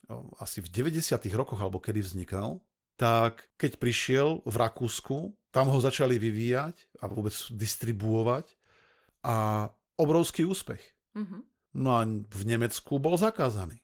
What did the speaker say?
uh, asi v 90. rokoch, alebo kedy vznikal, tak keď prišiel v Rakúsku, tam ho začali vyvíjať a vôbec distribuovať. A obrovský úspech. Mm-hmm. No a v Nemecku bol zakázaný.